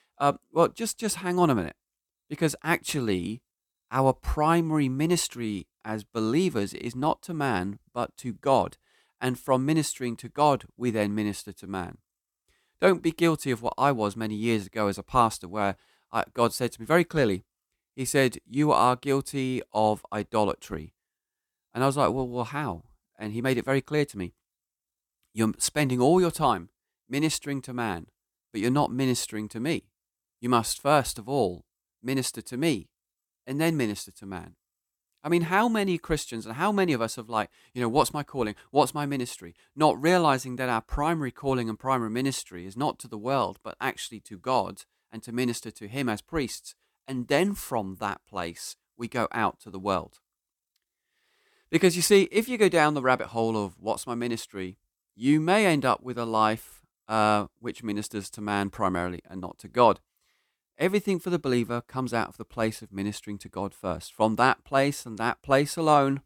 Uh, well, just just hang on a minute, because actually our primary ministry as believers is not to man, but to God. And from ministering to God, we then minister to man. Don't be guilty of what I was many years ago as a pastor where I, God said to me very clearly. He said, you are guilty of idolatry. And I was like, "Well, well, how?" And he made it very clear to me. You're spending all your time ministering to man, but you're not ministering to me. You must first of all minister to me and then minister to man. I mean, how many Christians and how many of us have like, you know, what's my calling? What's my ministry? Not realizing that our primary calling and primary ministry is not to the world, but actually to God and to minister to him as priests, and then from that place we go out to the world. Because you see, if you go down the rabbit hole of what's my ministry, you may end up with a life uh, which ministers to man primarily and not to God. Everything for the believer comes out of the place of ministering to God first. From that place and that place alone